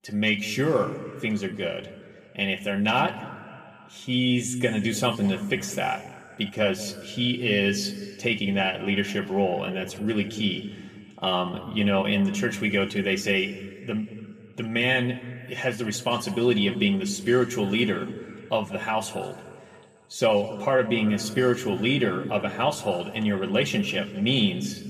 to make sure things are good. And if they're not, he's going to do something to fix that because he is taking that leadership role. And that's really key. Um, you know, in the church we go to, they say the, the man has the responsibility of being the spiritual leader of the household. So part of being a spiritual leader of a household in your relationship means